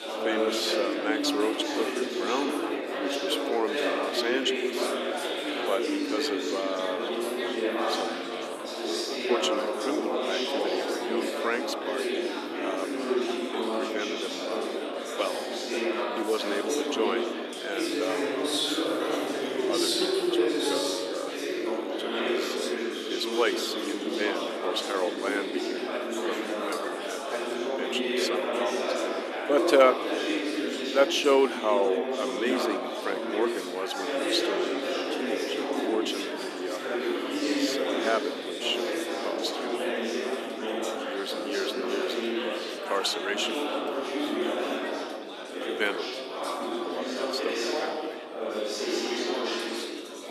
famous uh, Max Roach Clifford Brown group, which was formed in Los Angeles, but because of uh, some uh, uh, unfortunate criminal activity on young Frank's part, um, it prevented him. Uh, well, he wasn't able to join, and um, uh, other people took uh, uh, took his uh, his place in the band. Of course, Harold Land became the Permanent member in that band and eventually Sonny Rollins. But uh, that showed how amazing Frank Morgan was when he was still a, a teenager. Unfortunately, uh, his uh, habit, which uh, caused him uh, years and years and years of uh, incarceration, um, prevented uh, a lot of that stuff from happening.